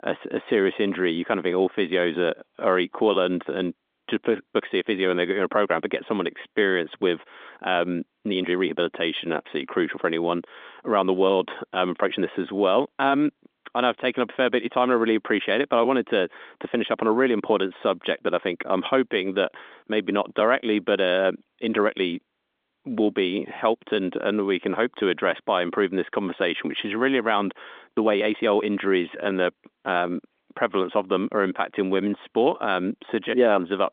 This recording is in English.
a, a serious injury you kind of think all physios are, are equal and and just b- book see a physio and they're in a program but get someone experienced with um knee injury rehabilitation absolutely crucial for anyone around the world um, approaching this as well um know i've taken up a fair bit of time and i really appreciate it but i wanted to to finish up on a really important subject that i think i'm hoping that maybe not directly but uh, indirectly Will be helped and and we can hope to address by improving this conversation, which is really around the way ACL injuries and the um prevalence of them are impacting women's sport. Um, suggestions yeah. of